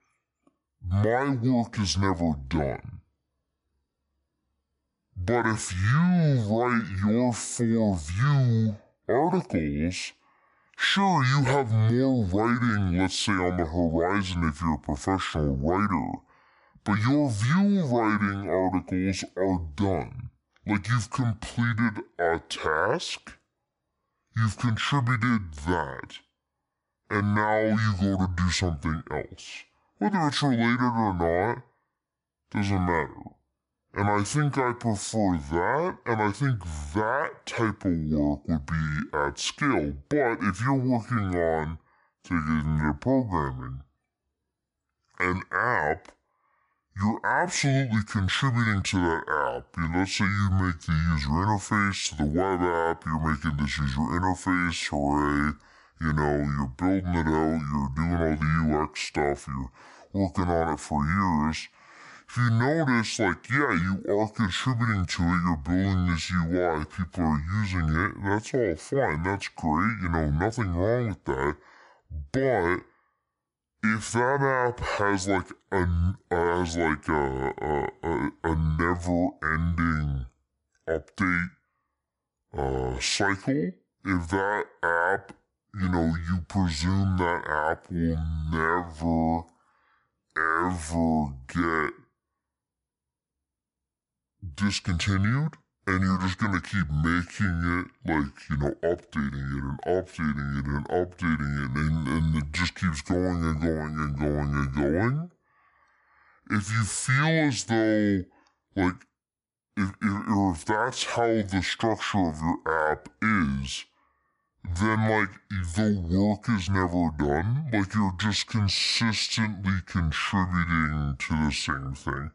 my work is never done. But if you write your four view articles, sure, you have more writing, let's say on the horizon if you're a professional writer, but your view writing articles are done. Like you've completed a task. You've contributed that, and now you go to do something else, whether it's related or not, doesn't matter. And I think I prefer that, and I think that type of work would be at scale. But if you're working on, taking into programming, an app, you're absolutely contributing to that app. You know, let's say you make the user interface to the web app. You're making this user interface, hooray! You know, you're building it out. You're doing all the UX stuff. You're working on it for years. If you notice, like, yeah, you are contributing to it. You're building this UI. People are using it. That's all fine. That's great. You know, nothing wrong with that. But if that app has like a has like a a, a never ending update uh, cycle, if that app you know you presume that app will never ever get discontinued, and you're just going to keep making it like you know updating it and updating it and updating it and, and it just keeps going and going and going and going. If you feel as though like if or if that's how the structure of your app is then like the work is never done like you're just consistently contributing to the same thing